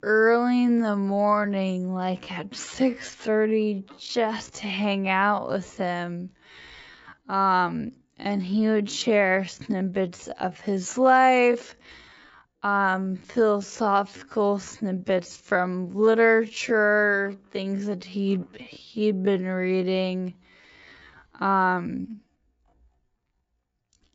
early in the morning, like at six thirty, just to hang out with him. Um, and he would share snippets of his life, um, philosophical snippets from literature, things that he he'd been reading. Um,